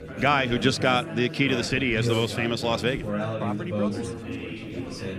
guy who just got the key to the city as the most famous Las Vegas property brothers?